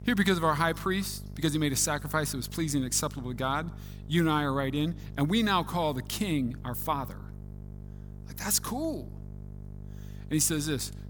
Here, because of our high priest, because he made a sacrifice that was pleasing and acceptable to God, you and I are right in, and we now call the king our father. Like, that's cool. And he says this